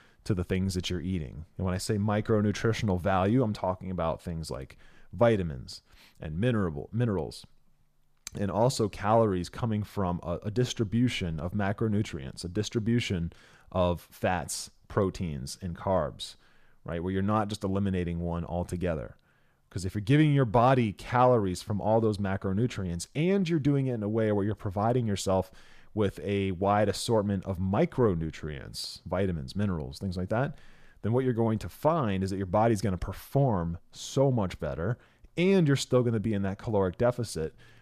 to the things that you're eating and when i say micronutritional value i'm talking about things like vitamins and mineral minerals and also calories coming from a, a distribution of macronutrients a distribution of fats proteins and carbs right where you're not just eliminating one altogether because if you're giving your body calories from all those macronutrients and you're doing it in a way where you're providing yourself with a wide assortment of micronutrients, vitamins, minerals, things like that, then what you're going to find is that your body's going to perform so much better and you're still going to be in that caloric deficit,